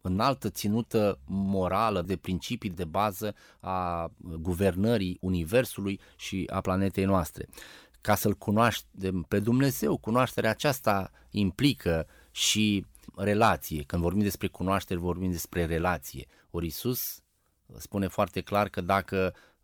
înaltă ținută morală, de principii de bază a guvernării Universului și a planetei noastre. Ca să-l cunoaștem pe Dumnezeu, cunoașterea aceasta implică și relație. Când vorbim despre cunoaștere, vorbim despre relație. Ori Isus spune foarte clar că dacă